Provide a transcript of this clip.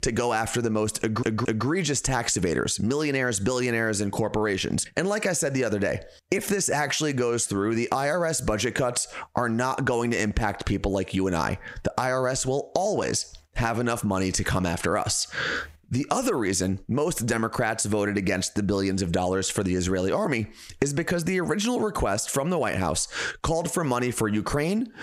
to go after the most egregious tax evaders millionaires, billionaires, and corporations. And like I said the other day, if this actually goes through, the IRS budget cuts are not going to impact people like you and I. The IRS will always have enough money to come after us. The other reason most Democrats voted against the billions of dollars for the Israeli army is because the original request from the White House called for money for Ukraine,